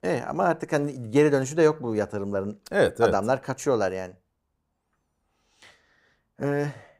E ama artık hani geri dönüşü de yok bu yatırımların. Evet. Adamlar evet. kaçıyorlar yani.